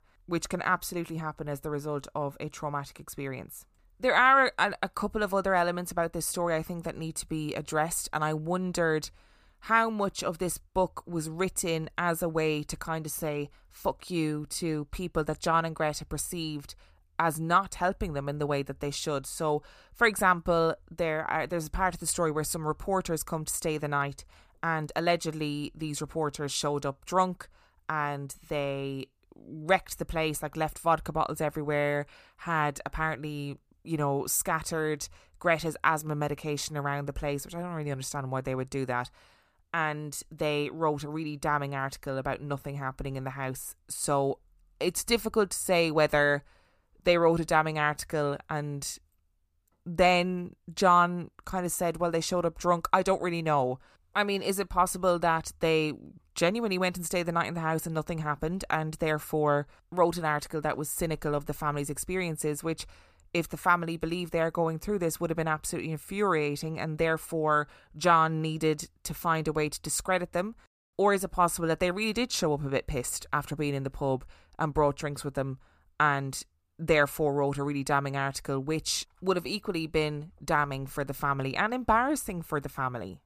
which can absolutely happen as the result of a traumatic experience. There are a couple of other elements about this story I think that need to be addressed. And I wondered how much of this book was written as a way to kind of say fuck you to people that John and Greta perceived. As not helping them in the way that they should. So, for example, there, are, there's a part of the story where some reporters come to stay the night, and allegedly these reporters showed up drunk, and they wrecked the place, like left vodka bottles everywhere, had apparently, you know, scattered Greta's asthma medication around the place, which I don't really understand why they would do that, and they wrote a really damning article about nothing happening in the house. So, it's difficult to say whether. They wrote a damning article and then John kind of said, Well, they showed up drunk. I don't really know. I mean, is it possible that they genuinely went and stayed the night in the house and nothing happened and therefore wrote an article that was cynical of the family's experiences, which, if the family believed they're going through this, would have been absolutely infuriating and therefore John needed to find a way to discredit them? Or is it possible that they really did show up a bit pissed after being in the pub and brought drinks with them and therefore wrote a really damning article which would have equally been damning for the family and embarrassing for the family.